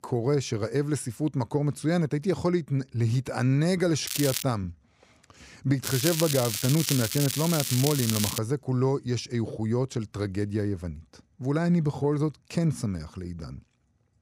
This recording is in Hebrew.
קורא שרעב לספרות מקור מצוינת, הייתי יכול להת... להתענג על השקיעתם. בהתחשב בגאוותנות שמאפיינת לא מעט מולים, למחזה כולו יש איכויות של טרגדיה יוונית. ואולי אני בכל זאת כן שמח לעידן.